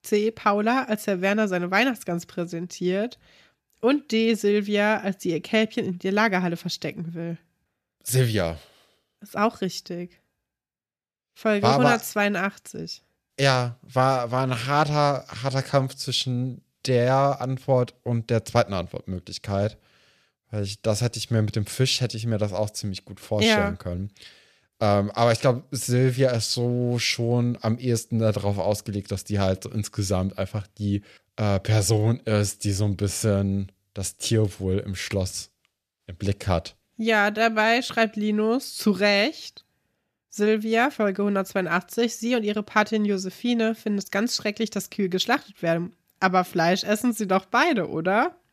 C. Paula, als Herr Werner seine Weihnachtsgans präsentiert. Und D. Silvia, als sie ihr Kälbchen in der Lagerhalle verstecken will. Silvia. Ist auch richtig. Folge war 182. Aber, ja, war, war ein harter, harter Kampf zwischen der Antwort und der zweiten Antwortmöglichkeit. weil Das hätte ich mir mit dem Fisch, hätte ich mir das auch ziemlich gut vorstellen ja. können. Ähm, aber ich glaube, Silvia ist so schon am ehesten darauf ausgelegt, dass die halt insgesamt einfach die äh, Person ist, die so ein bisschen das Tierwohl im Schloss im Blick hat. Ja, dabei schreibt Linus zu Recht, Silvia, Folge 182, sie und ihre Patin Josephine finden es ganz schrecklich, dass Kühe geschlachtet werden. Aber Fleisch essen sie doch beide, oder?